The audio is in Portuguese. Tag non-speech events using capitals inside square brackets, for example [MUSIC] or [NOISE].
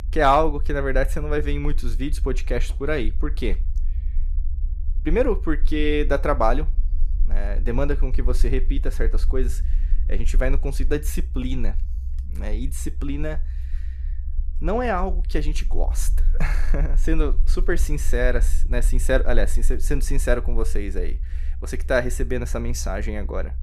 Que é algo que na verdade você não vai ver em muitos vídeos, podcasts por aí. Por quê? Primeiro, porque dá trabalho. Né? Demanda com que você repita certas coisas. A gente vai no conceito da disciplina. Né? E disciplina não é algo que a gente gosta. [LAUGHS] sendo super sinceras, né? sincero, aliás, sincero, sendo sincero com vocês aí. Você que está recebendo essa mensagem agora.